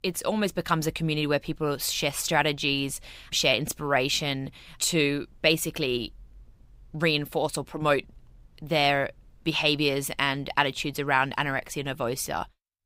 It's almost becomes a community where people share strategies, share inspiration to basically reinforce or promote their behaviors and attitudes around anorexia nervosa